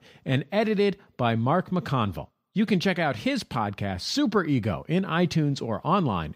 and edited by Mark McConville. You can check out his podcast, Super Ego, in iTunes or online